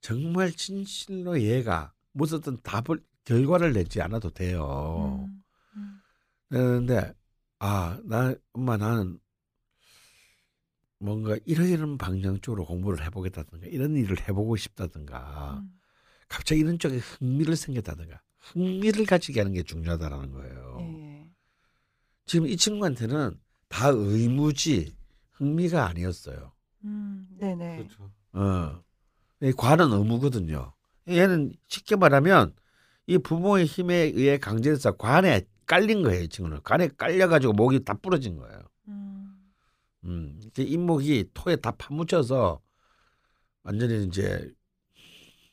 정말 진실로 얘가 무엇 어떤 답을 결과를 내지 않아도 돼요 그런데 음, 음. 아나 엄마 나는 뭔가 이러이러한 방향 쪽으로 공부를 해보겠다든가 이런 일을 해보고 싶다든가 음. 갑자기 이런 쪽에 흥미를 생겼다든가 흥미를 가지게 하는 게 중요하다라는 거예요 예, 예. 지금 이 친구한테는 다 의무지 흥미가 아니었어요 음, 네네. 그렇죠. 어이 과는 의무거든요 얘는 쉽게 말하면 이 부모의 힘에 의해 강제해서 관에 깔린 거예요, 친구는. 관에 깔려가지고 목이 다 부러진 거예요. 음, 음 이제 잇목이 토에 다 파묻혀서 완전히 이제